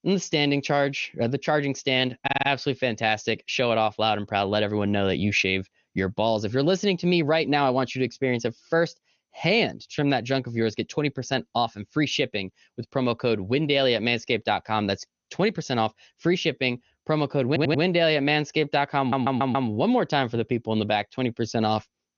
And the standing charge the charging stand absolutely fantastic show it off loud and proud let everyone know that you shave your balls if you're listening to me right now i want you to experience it first hand trim that junk of yours get 20% off and free shipping with promo code windaily at manscaped.com that's 20% off free shipping promo code windaily at manscaped.com one more time for the people in the back 20% off